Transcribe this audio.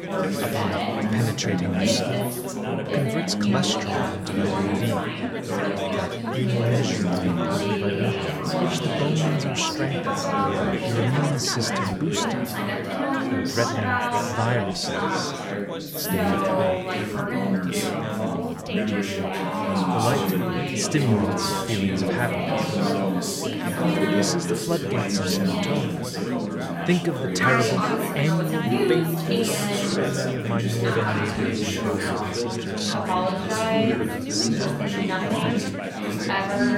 upon Penetrating your skin converts cholesterol into vitamin D, that immeasurably important vitamin by which the bones are strengthened, your immune system boosted, and threatening viruses staved off. The light stimulates feelings of happiness, it releases the floodgates of serotonin. Think of the terrible annual bane from which so many of my northern neighbors and brothers and sisters suffer. Seasonal affective disease.